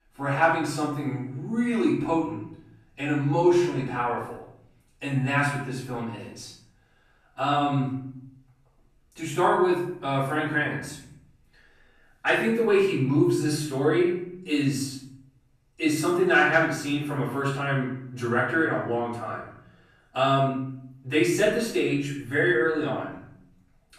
for having something really potent and emotionally powerful. And that's what this film is. Um, to start with, uh, Frank Kranz. I think the way he moves this story is is something that I haven't seen from a first time director in a long time. Um, they set the stage very early on